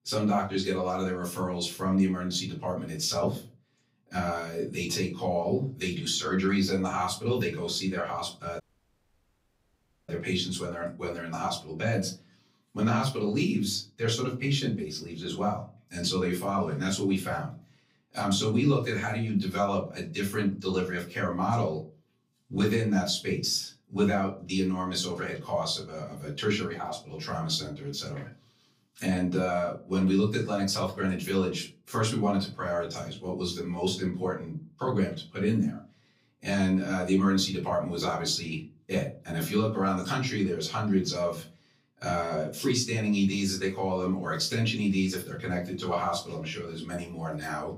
some doctors get a lot of their referrals from the emergency department itself. Uh, they take call, they do surgeries in the hospital, they go see their hosp- uh, their patients when they're when they're in the hospital beds. When the hospital leaves, their sort of patient based leaves as well. And so they follow it. And that's what we found. Um, so we looked at how do you develop a different delivery of care model within that space without the enormous overhead costs of a, of a tertiary hospital, trauma center, et cetera. And uh, when we looked at Lenox Health Greenwich Village, first we wanted to prioritize what was the most important program to put in there. And uh, the emergency department was obviously it. And if you look around the country, there's hundreds of. Uh, freestanding EDs, as they call them, or extension EDs, if they're connected to a hospital. I'm sure there's many more now.